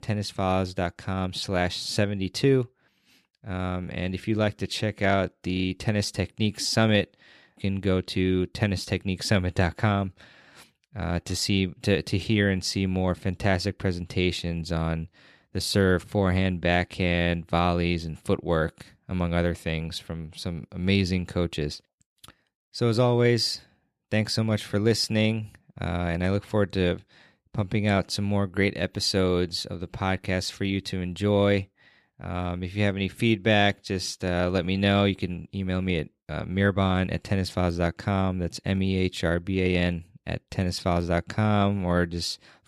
tennisfiles.com/slash 72. Um, and if you'd like to check out the Tennis Technique Summit, you can go to tennistechniquesummit.com uh, to, see, to, to hear and see more fantastic presentations on the serve, forehand, backhand, volleys, and footwork, among other things, from some amazing coaches. So as always, thanks so much for listening uh, and I look forward to pumping out some more great episodes of the podcast for you to enjoy. Um, if you have any feedback, just uh, let me know. You can email me at uh, mirban at tennisfiles.com. That's M-E-H-R-B-A-N at tennisfiles.com or just